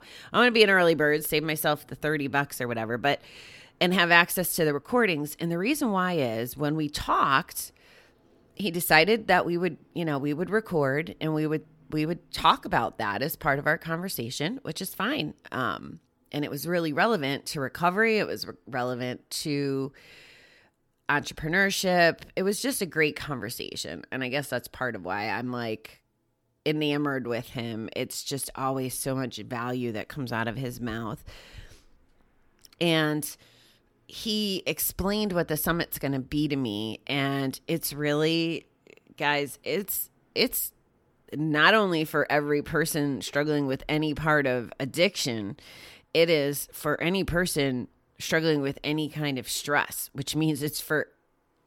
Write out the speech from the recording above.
i'm gonna be an early bird save myself the 30 bucks or whatever but and have access to the recordings and the reason why is when we talked he decided that we would you know we would record and we would we would talk about that as part of our conversation which is fine um and it was really relevant to recovery it was re- relevant to entrepreneurship it was just a great conversation and i guess that's part of why i'm like enamored with him it's just always so much value that comes out of his mouth and he explained what the summit's going to be to me and it's really guys it's it's not only for every person struggling with any part of addiction it is for any person struggling with any kind of stress, which means it's for